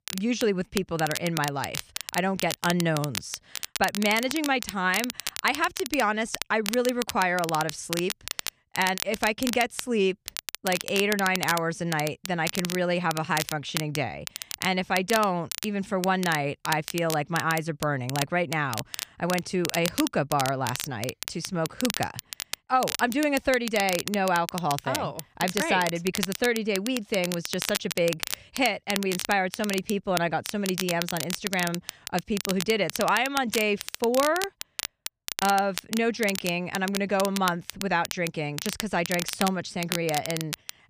usually with people that are in my life. I don't get unknowns. But managing my time, I have to be honest, I really require a lot of sleep. And if I can get sleep like eight or nine hours a night, then I can really have a high functioning day. And if I don't, even for one night, I feel like my eyes are burning. Like right now, I went to a hookah bar last night to smoke hookah. Oh, I'm doing a 30-day no alcohol thing. Oh, that's I've decided great. because the 30-day weed thing was just such a big hit and we inspired so many people and I got so many DMs on Instagram of people who did it. So I am on day 4 of no drinking and I'm going to go a month without drinking just cuz I drank so much sangria in